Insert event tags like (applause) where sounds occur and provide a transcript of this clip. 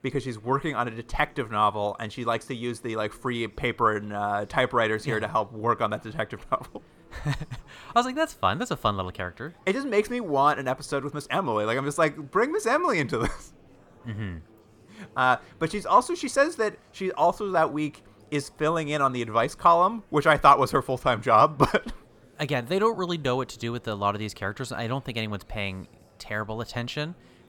because she's working on a detective novel, and she likes to use the like free paper and uh, typewriters here yeah. to help work on that detective novel. (laughs) I was like, "That's fun. That's a fun little character." It just makes me want an episode with Miss Emily. Like, I'm just like, bring Miss Emily into this. Mm-hmm. Uh, but she's also she says that she also that week is filling in on the advice column, which I thought was her full time job. But (laughs) again, they don't really know what to do with a lot of these characters. I don't think anyone's paying terrible attention